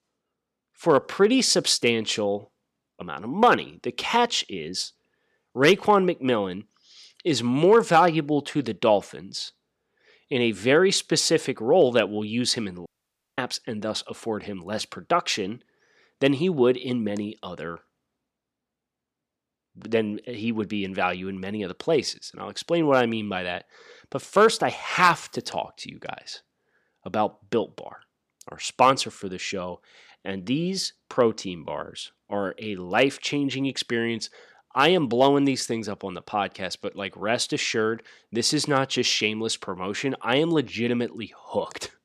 for a pretty substantial amount of money. The catch is, Raquan McMillan is more valuable to the Dolphins in a very specific role that will use him in snaps and thus afford him less production than he would in many other. Then he would be in value in many other places, and I'll explain what I mean by that. But first, I have to talk to you guys about Built Bar, our sponsor for the show. And these protein bars are a life changing experience. I am blowing these things up on the podcast, but like, rest assured, this is not just shameless promotion. I am legitimately hooked